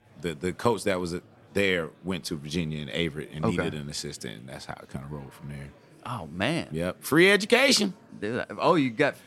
the, the coach that was there went to Virginia and Averett, okay. and needed an assistant. And that's how it kind of rolled from there. Oh man. Yep. Free education. Oh, you got